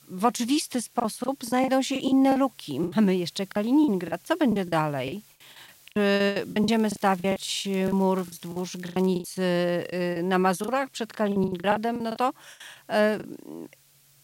w oczywisty sposób znajdą się inne luki. Mamy jeszcze Kaliningrad. Co będzie dalej? Czy będziemy stawiać mur wzdłuż granicy na Mazurach przed Kaliningradem? No to.